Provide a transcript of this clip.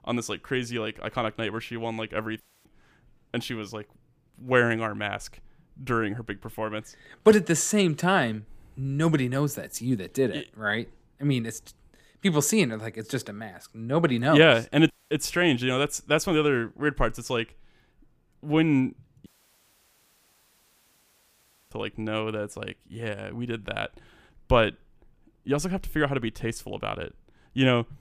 on this like crazy like iconic night where she won like everything, and she was like wearing our mask during her big performance but at the same time nobody knows that's you that did it, it right i mean it's people seeing it and they're like it's just a mask nobody knows yeah and it's it's strange you know that's that's one of the other weird parts it's like when to like know that it's like yeah we did that but you also have to figure out how to be tasteful about it you know